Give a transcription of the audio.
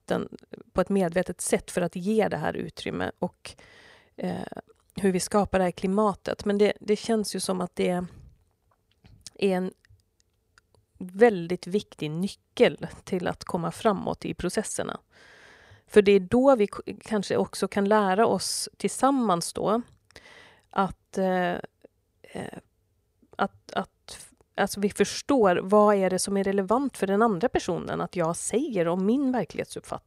på ett medvetet sätt för att ge det här utrymme och eh, hur vi skapar det här klimatet. Men det, det känns ju som att det är en väldigt viktig nyckel till att komma framåt i processerna. För det är då vi k- kanske också kan lära oss tillsammans då att, eh, att, att Alltså vi förstår vad är det som är relevant för den andra personen att jag säger om min